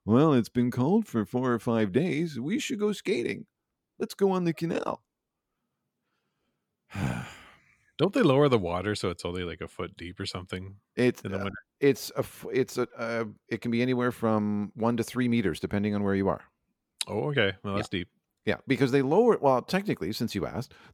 "Well, it's been cold for four or five days. We should go skating. Let's go on the canal." Don't they lower the water so it's only like a foot deep or something? It's uh, it's a it's a uh, it can be anywhere from one to three meters depending on where you are. Oh, okay, well that's yeah. deep. Yeah, because they lower... Well, technically, since you asked,